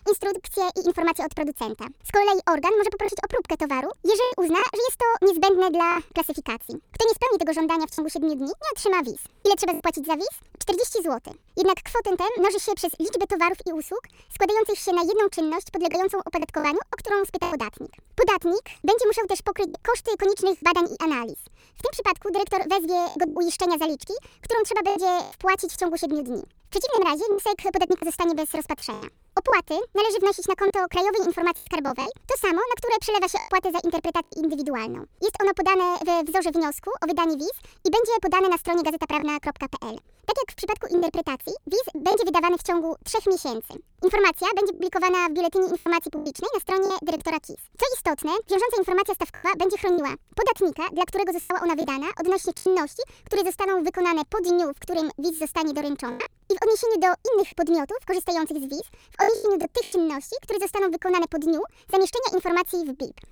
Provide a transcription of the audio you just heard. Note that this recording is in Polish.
instrukcje i informacje od producenta. Z kolei organ może poprosić o próbkę towaru, jeżeli uzna, że jest to niezbędne dla klasyfikacji. Kto nie spełni tego żądania w ciągu 7 dni, nie otrzyma wiz. Ile trzeba zapłacić za wiz? 40 zł. Jednak kwotę tę mnoży się przez liczbę towarów i usług składających się na jedną czynność podlegającą opodatkowaniu, o którą spyta podatnik. Podatnik będzie musiał też pokryć koszty koniecznych badań i analiz. W tym przypadku dyrektor wezwie go do uiszczenia zaliczki, którą trzeba będzie wpłacić w ciągu 7 dni. W przeciwnym razie wniosek podatnika zostanie bez rozpatrzenia. Opłaty należy wnosić na konto krajowej informacji skarbowej, to samo, na które przelewa się opłaty za interpretację indywidualną. Jest ono podane w wzorze wniosku o wydanie wiz i będzie podane na stronie gazetaprawna.pl. Tak jak w przypadku interpretacji, wiz będzie wydawany w ciągu trzech miesięcy. Informacja będzie publikowana w Biuletynie Informacji Publicznej na stronie dyrektora KIS. Co istotne, wiążąca informacja stawkowa będzie chroniła podatnika, dla którego została ona wydana, odnośnie czynności, które zostaną wykonane po dniu, w którym wiz zostanie doręczona, i w odniesieniu do innych podmiotów korzystających z wiz, w odniesieniu do tych czynności, które zostaną wykonane po dniu zamieszczenia informacji w BIP.